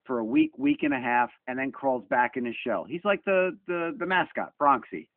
for a week, week and a half, and then crawls back in his shell. He's like the the, the mascot, Bronxy.